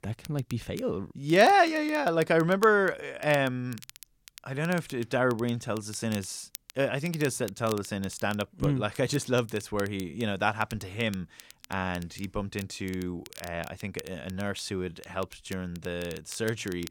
That can like be failed. Yeah, yeah, yeah. Like I remember, um, I don't know if, if Daryl Green tells us in his. Uh, I think he does tell us in his stand up, mm. but like I just love this where he, you know, that happened to him, and he bumped into, uh I think, a, a nurse who had helped during the surgery,